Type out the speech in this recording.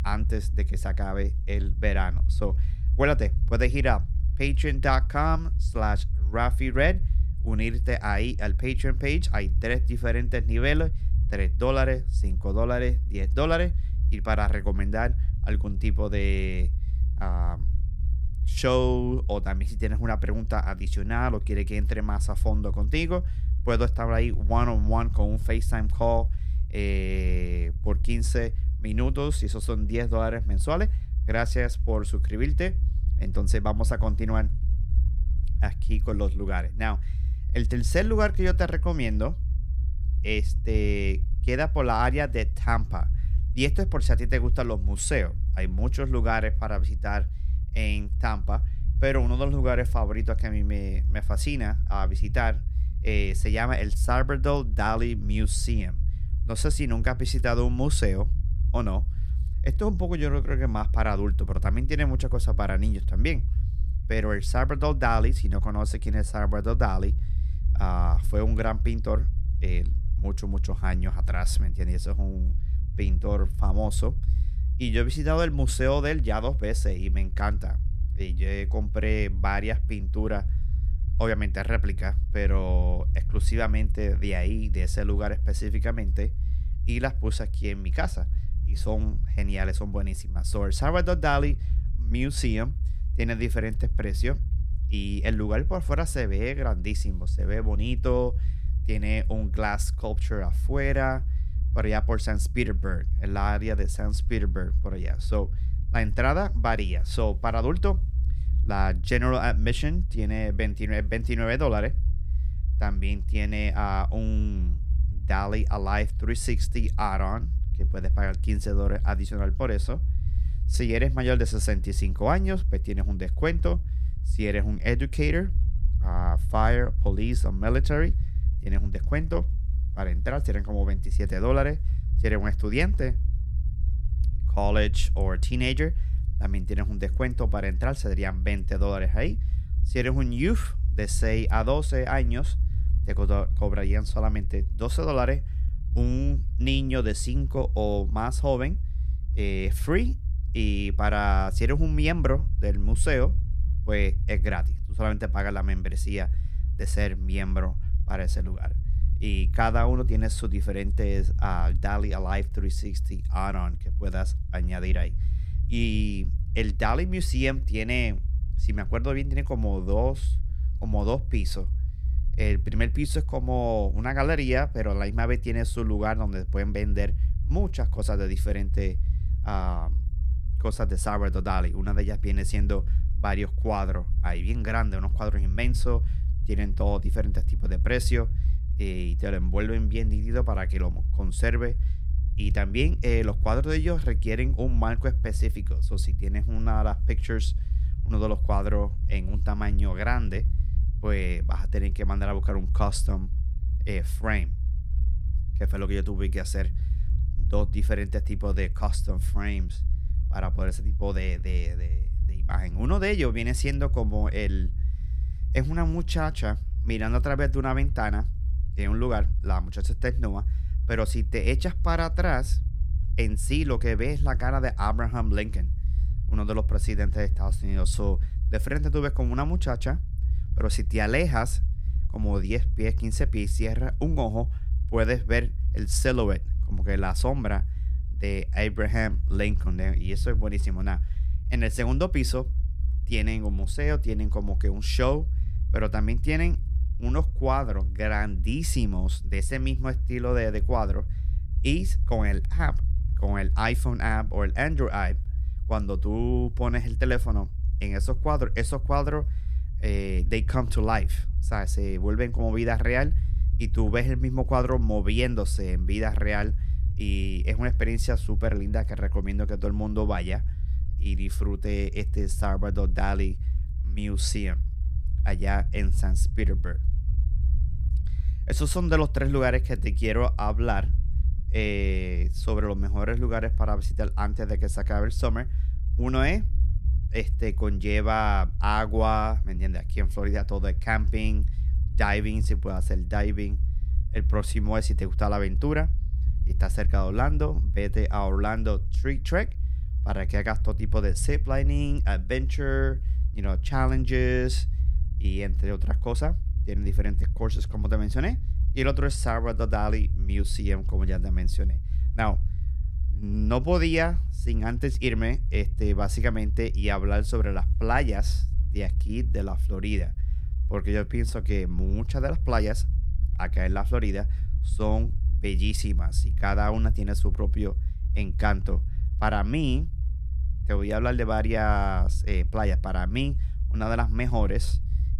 antes de que se acabe el verano. So, acuérdate, puedes ir a patreon.com slash raffyred, unirte ahí al Patreon page. Hay tres diferentes niveles, tres dólares, cinco dólares, diez dólares. Y para recomendar algún tipo de um, show o también si tienes una pregunta adicional o quiere que entre más a fondo contigo, puedo estar ahí one on one con un FaceTime call eh, por 15 minutos y esos son 10 dólares mensuales. Gracias por suscribirte. Entonces vamos a continuar aquí con los lugares. Now, el tercer lugar que yo te recomiendo este queda por la área de Tampa, y esto es por si a ti te gustan los museos. Hay muchos lugares para visitar en Tampa, pero uno de los lugares favoritos que a mí me, me fascina a visitar eh, se llama el Salvador Dali Museum. No sé si nunca has visitado un museo o no. Esto es un poco, yo no creo que más para adultos, pero también tiene muchas cosas para niños también. Pero el Salvador Dali, si no conoces quién es Salvador Dali, uh, fue un gran pintor eh, muchos, muchos años atrás, ¿me entiendes? Y eso es un pintor famoso y yo he visitado el museo de él ya dos veces y me encanta. Y yo compré varias pinturas, obviamente réplicas, pero exclusivamente de ahí, de ese lugar específicamente y las puse aquí en mi casa y son geniales, son buenísimas. So el Salvador Dali Museum tiene diferentes precios y el lugar por fuera se ve grandísimo, se ve bonito, tiene un glass sculpture afuera por allá por San Peterburg, el área de San Petersburg por allá. So, la entrada varía. So, para adulto, la General Admission tiene 29, 29 dólares. También tiene uh, un DALI Alive 360 Add-on que puedes pagar 15 dólares adicional por eso. Si eres mayor de 65 años, pues tienes un descuento. Si eres un Educator, uh, Fire, Police o Military, tienes un descuento. Para entrar tienen como 27 dólares. Si eres un estudiante, college or teenager, también tienes un descuento para entrar, serían 20 dólares ahí. Si eres un youth de 6 a 12 años, te co- cobrarían solamente 12 dólares. Un niño de 5 o más joven, eh, free. Y para si eres un miembro del museo, pues es gratis. Tú solamente pagas la membresía de ser miembro para ese lugar. Y cada uno tiene sus diferentes uh, Dali Alive 360 Aaron que puedas añadir ahí. Y el Dali Museum tiene, si me acuerdo bien, tiene como dos, como dos pisos. El primer piso es como una galería, pero a la misma vez tiene su lugar donde pueden vender muchas cosas de diferentes, uh, cosas de de Dali. Una de ellas viene siendo varios cuadros, ahí bien grandes, unos cuadros inmensos, tienen todos diferentes tipos de precios. Y te lo envuelven bien nítido para que lo conserve. Y también eh, los cuadros de ellos requieren un marco específico. O so, si tienes una de las pictures, uno de los cuadros en un tamaño grande, pues vas a tener que mandar a buscar un custom eh, frame. Que fue lo que yo tuve que hacer. Dos diferentes tipos de custom frames para poder ese tipo de, de, de, de imagen. Uno de ellos viene siendo como el... Es una muchacha mirando a través de una ventana. En un lugar, la muchacha está enoja, pero si te echas para atrás, en sí lo que ves es la cara de Abraham Lincoln, uno de los presidentes de Estados Unidos. So, de frente tú ves como una muchacha, pero si te alejas como 10 pies, 15 pies, cierra un ojo, puedes ver el silhouette, como que la sombra de Abraham Lincoln, ¿eh? y eso es buenísimo. ¿Nah? En el segundo piso tienen un museo, tienen como que un show, pero también tienen unos cuadros grandísimos de ese mismo estilo de, de cuadro y con el app, con el iPhone app o el Android app, cuando tú pones el teléfono en esos cuadros, esos cuadros, eh, they come to life. O sea, se vuelven como vida real y tú ves el mismo cuadro moviéndose en vida real y es una experiencia súper linda que recomiendo que todo el mundo vaya y disfrute este Salvador Dali Museum allá en San Petersburg esos son de los tres lugares que te quiero hablar eh, sobre los mejores lugares para visitar antes de que se acabe el summer. Uno es, este, conlleva agua, ¿me entiendes? Aquí en Florida todo es camping, diving, si puede hacer diving. El próximo es, si te gusta la aventura y está cerca de Orlando, vete a Orlando Tree Trek para que hagas todo tipo de ziplining, adventure, you know, challenges y entre otras cosas tienen diferentes courses, como te mencioné y el otro es Sarah the dali museum como ya te mencioné now no podía sin antes irme este básicamente y hablar sobre las playas de aquí de la florida porque yo pienso que muchas de las playas acá en la florida son bellísimas y cada una tiene su propio encanto para mí te voy a hablar de varias eh, playas para mí una de las mejores